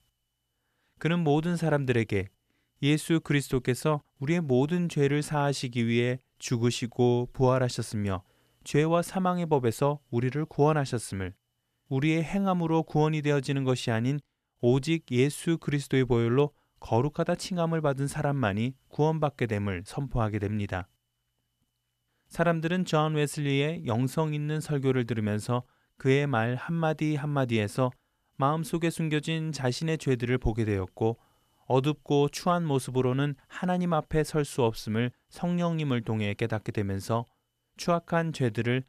그는 모든 사람들에게 예수 그리스도께서 우리의 모든 죄를 사하시기 위해 죽으시고 부활하셨으며 죄와 사망의 법에서 우리를 구원하셨음을 우리의 행함으로 구원이 되어지는 것이 아닌 오직 예수 그리스도의 보혈로 거룩하다 칭함을 받은 사람만이 구원받게 됨을 선포하게 됩니다. 사람들은 저한 웨슬리의 영성 있는 설교를 들으면서 그의 말 한마디 한마디에서 마음속에 숨겨진 자신의 죄들을 보게 되었고 어둡고 추한 모습으로는 하나님 앞에 설수 없음을 성령님을 통해 깨닫게 되면서 추악한 죄들을